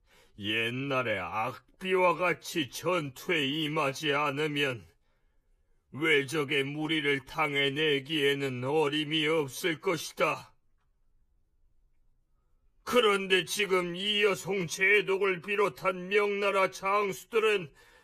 옛날에 악비와 같이 전투에 임하지 않으면 외적의 무리를 당해내기에는 어림이 없을 것이다. 그런데 지금 이 여성 제독을 비롯한 명나라 장수들은